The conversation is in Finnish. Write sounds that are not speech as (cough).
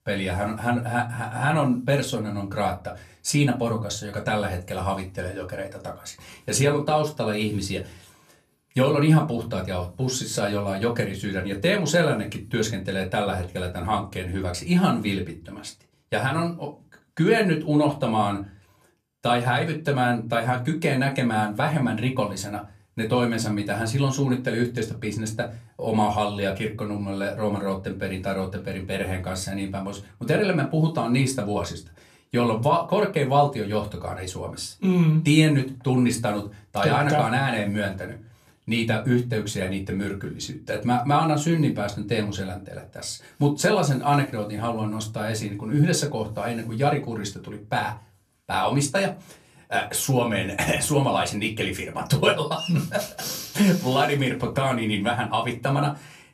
peliä. Hän, hän, hän, on persoonan on kraatta siinä porukassa, joka tällä hetkellä havittelee jokereita takaisin. Ja siellä on taustalla ihmisiä, joilla on ihan puhtaat ja jauht- pussissa, jolla on jokerisyydän. Ja Teemu Selännekin työskentelee tällä hetkellä tämän hankkeen hyväksi ihan vilpittömästi. Ja hän on kyennyt unohtamaan tai häivyttämään tai hän kykenee näkemään vähemmän rikollisena – ne toimensa, mitä hän silloin suunnitteli yhteistä bisnestä, omaa hallia kirkkonummalle Rooman Rottenperin tai Roottenperin perheen kanssa ja niin päin. Voisi. Mutta edelleen me puhutaan niistä vuosista, jolloin va- korkein valtiojohtokaan ei Suomessa mm. tiennyt, tunnistanut tai ainakaan ääneen myöntänyt niitä yhteyksiä ja niitä myrkyllisyyttä. Et mä, mä annan päästön Teemu tässä. Mutta sellaisen anekdootin haluan nostaa esiin, kun yhdessä kohtaa ennen kuin Jari Kurista tuli pää, pääomistaja – Suomen suomalaisen nikkelifirman tuella (laughs) Vladimir Potaninin vähän avittamana,